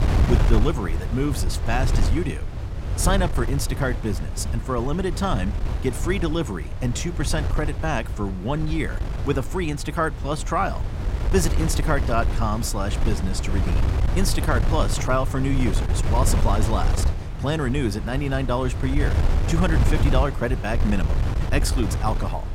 with delivery that moves as fast as you do. Sign up for Instacart Business and for a limited time, get free delivery and two percent credit back for one year with a free Instacart Plus trial. Visit instacart.com/business to redeem. Instacart Plus trial for new users while supplies last. Plan renews at $99 per year, $250 credit back minimum. Excludes alcohol.